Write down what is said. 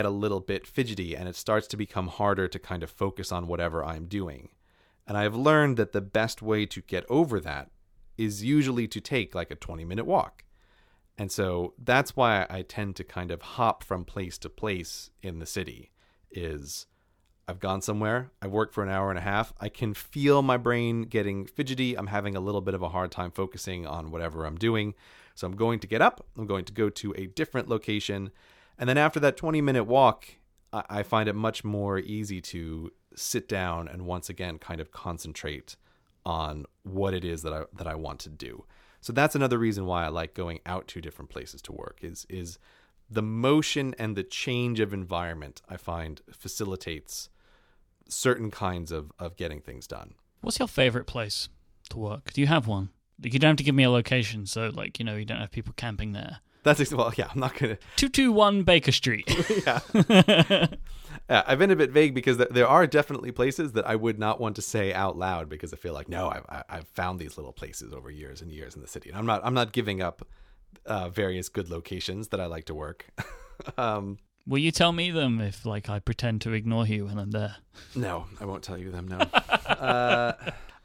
a little bit fidgety and it starts to become harder to kind of focus on whatever I'm doing. And I've learned that the best way to get over that is usually to take like a 20-minute walk. And so that's why I tend to kind of hop from place to place in the city is I've gone somewhere, I've worked for an hour and a half, I can feel my brain getting fidgety, I'm having a little bit of a hard time focusing on whatever I'm doing. So I'm going to get up, I'm going to go to a different location and then after that 20 minute walk i find it much more easy to sit down and once again kind of concentrate on what it is that i, that I want to do so that's another reason why i like going out to different places to work is, is the motion and the change of environment i find facilitates certain kinds of, of getting things done. what's your favourite place to work do you have one like you don't have to give me a location so like you know you don't have people camping there. That's well, yeah. I'm not gonna two two one Baker Street. yeah. yeah, I've been a bit vague because there are definitely places that I would not want to say out loud because I feel like no, I've, I've found these little places over years and years in the city, and I'm not I'm not giving up uh, various good locations that I like to work. Um, Will you tell me them if like I pretend to ignore you when I'm there? No, I won't tell you them. No, uh,